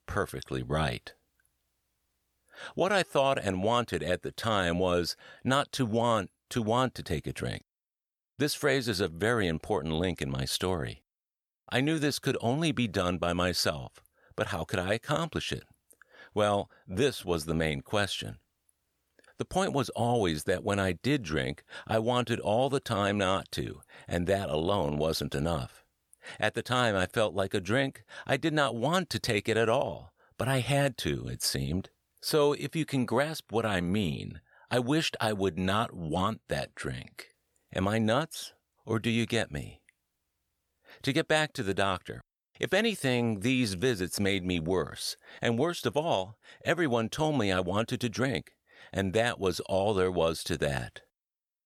perfectly right. What I thought and wanted at the time was not to want to want to take a drink. This phrase is a very important link in my story. I knew this could only be done by myself, but how could I accomplish it? Well, this was the main question. The point was always that when I did drink, I wanted all the time not to, and that alone wasn't enough. At the time I felt like a drink, I did not want to take it at all, but I had to, it seemed. So if you can grasp what I mean, I wished I would not want that drink. Am I nuts, or do you get me? To get back to the doctor, if anything, these visits made me worse. And worst of all, everyone told me I wanted to drink, and that was all there was to that.